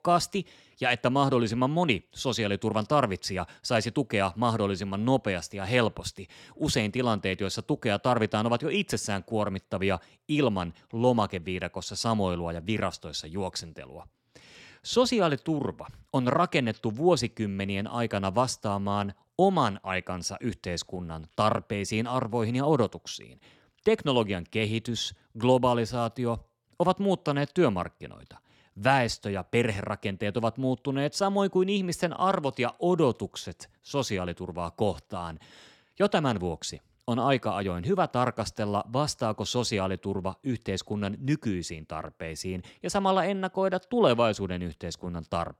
ja että mahdollisimman moni sosiaaliturvan tarvitsija saisi tukea mahdollisimman nopeasti ja helposti. Usein tilanteet, joissa tukea tarvitaan, ovat jo itsessään kuormittavia ilman lomakeviidakossa samoilua ja virastoissa juoksentelua. Sosiaaliturva on rakennettu vuosikymmenien aikana vastaamaan oman aikansa yhteiskunnan tarpeisiin, arvoihin ja odotuksiin. Teknologian kehitys, globalisaatio ovat muuttaneet työmarkkinoita. Väestö- ja perherakenteet ovat muuttuneet samoin kuin ihmisten arvot ja odotukset sosiaaliturvaa kohtaan. Jo tämän vuoksi on aika ajoin hyvä tarkastella, vastaako sosiaaliturva yhteiskunnan nykyisiin tarpeisiin ja samalla ennakoida tulevaisuuden yhteiskunnan